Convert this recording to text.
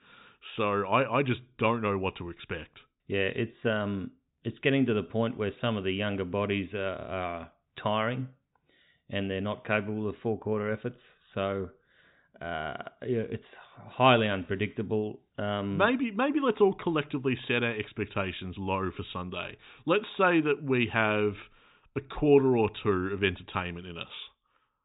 So I, I just don't know what to expect. Yeah, it's. um. It's getting to the point where some of the younger bodies are, are tiring and they're not capable of four quarter efforts so uh, it's highly unpredictable um, Maybe maybe let's all collectively set our expectations low for Sunday Let's say that we have a quarter or two of entertainment in us